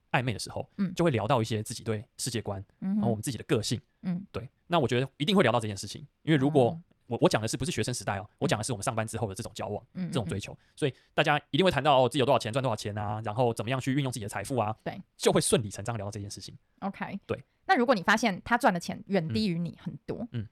暧昧的时候，嗯，就会聊到一些自己对世界观，嗯，然后我们自己的个性，嗯，对。那我觉得一定会聊到这件事情，嗯、因为如果我我讲的是不是学生时代哦、嗯，我讲的是我们上班之后的这种交往，嗯,嗯,嗯，这种追求，所以。大家一定会谈到哦，自己有多少钱，赚多少钱啊，然后怎么样去运用自己的财富啊？对，就会顺理成章聊到这件事情。OK，对。那如果你发现他赚的钱远低于你很多，嗯